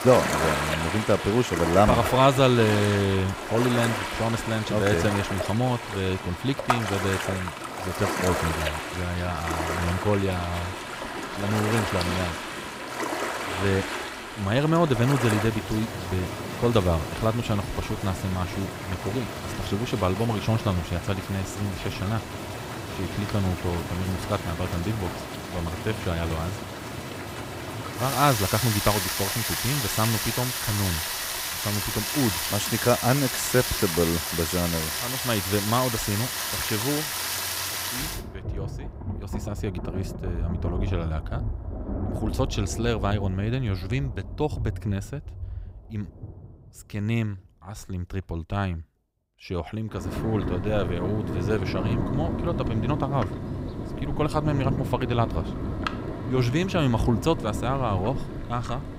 לא, אז אני מבין את הפירוש, אבל למה? פרפראזה להולילנד ופרומסד לנד, שבעצם okay. יש מלחמות וקונפליקטים, ובעצם זה יותר אורפנדלנד, זה היה המלנכוליה של הנעורים שלנו מאז. ומהר מאוד הבאנו את זה לידי ביטוי בכל דבר. החלטנו שאנחנו פשוט נעשה משהו מקורי. אז תחשבו שבאלבום הראשון שלנו, שיצא לפני 26 שנה, שהקליט לנו אותו תמיר מוסקט מהבלקן ביטבוקס, במרתף שהיה לו אז, כבר אז לקחנו גיטרות דיסטורשן טופים ושמנו פתאום קאנון, ושמנו פתאום אוד. מה שנקרא Unacceptable בז'אנר. חד משמעית, ומה עוד עשינו? תחשבו אותי ואת יוסי, יוסי סאסי הגיטריסט המיתולוגי של הלהקה. עם חולצות של סלר ואיירון מיידן, יושבים בתוך בית כנסת עם זקנים, אסלים טריפול טיים, שאוכלים כזה פול, אתה יודע, ואהוד וזה, ושרים כמו, כאילו אתה במדינות ערב, זה כאילו כל אחד מהם נראה כמו פריד אל-אטרש. יושבים שם עם החולצות והשיער הארוך, ככה,